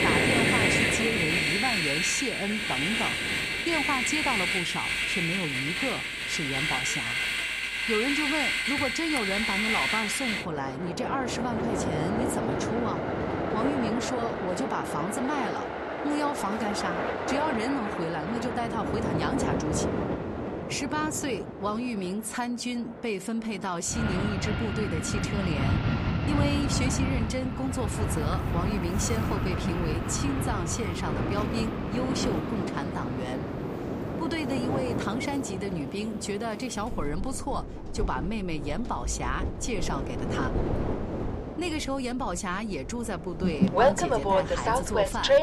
打电话去接人一万元谢恩等等。电话接到了不少，却没有一个是严宝霞。有人就问：“如果真有人把你老伴送回来，你这二十万块钱你怎么出啊？”王玉明说：“我就把房子卖了，我要房干啥？”只要人能回来，我就带他回他娘家住去。十八岁，王玉明参军，被分配到西宁一支部队的汽车连。因为学习认真、工作负责，王玉明先后被评为青藏线上的标兵、优秀共产党员。部队的一位唐山籍的女兵觉得这小伙人不错，就把妹妹严宝霞介绍给了他。那个时候，严宝霞也住在部队，帮姐姐带孩子、做饭。